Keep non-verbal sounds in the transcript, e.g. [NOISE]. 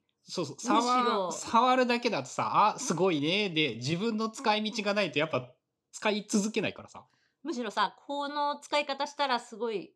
。そうそう触。触るだけだとさ、あ、すごいね。で、自分の使い道がないとやっぱ [LAUGHS] 使いい続けないからさむしろさ、この使い方したらすごい